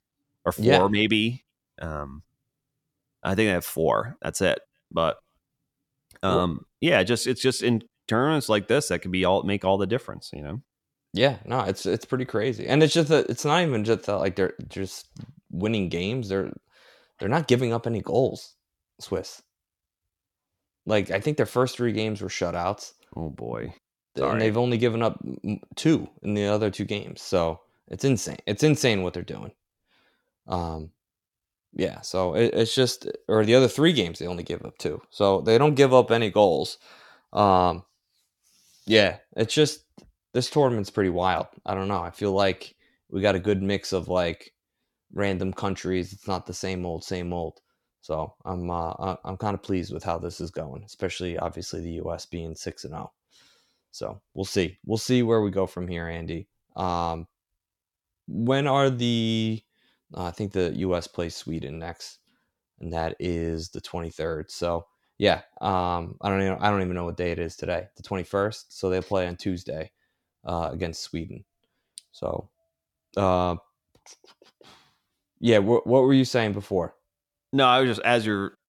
Or four, yeah. maybe. Um I think I have four. That's it. But um cool. yeah, just it's just in tournaments like this that can be all make all the difference, you know? Yeah, no, it's it's pretty crazy, and it's just a, it's not even just a, like they're just winning games. They're they're not giving up any goals. Swiss, like I think their first three games were shutouts. Oh boy! Sorry. And they've only given up two in the other two games, so it's insane! It's insane what they're doing. Um, yeah. So it, it's just, or the other three games, they only give up two. So they don't give up any goals. Um, yeah. It's just this tournament's pretty wild. I don't know. I feel like we got a good mix of like random countries. It's not the same old, same old. So I'm, uh, I'm kind of pleased with how this is going. Especially obviously the US being six and zero. So we'll see. We'll see where we go from here, Andy. Um, when are the uh, I think the U.S. plays Sweden next, and that is the 23rd. So, yeah, um, I don't know. I don't even know what day it is today. The 21st. So they play on Tuesday uh, against Sweden. So, uh, yeah. Wh- what were you saying before? No, I was just as you're